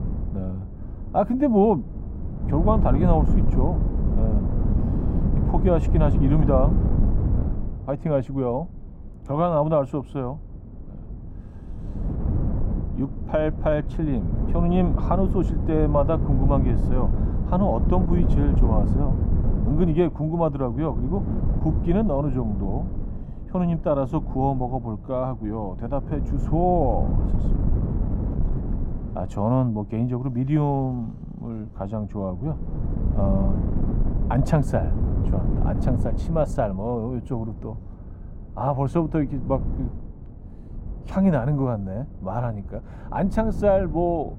네. 아, 근데 뭐, 결과는 다르게 나올 수 있죠. 네. 포기하시긴 하직 이릅니다. 네. 화이팅 하시고요. 결과는 아무도 알수 없어요. 6887님, 현우님, 한우 소실 때마다 궁금한 게 있어요. 한우 어떤 부위 제일 좋아하세요? 은근히 이게 궁금하더라고요. 그리고 굽기는 어느 정도? 현우님 따라서 구워 먹어볼까 하고요. 대답해 주소 하셨습니다. 아 저는 뭐 개인적으로 미디움을 가장 좋아하고요. 어, 안창살 좋아합니다. 안창살, 치마살, 뭐, 이쪽으로 또. 아, 벌써부터 이렇게 막 그, 향이 나는 것 같네. 말하니까 안창살 뭐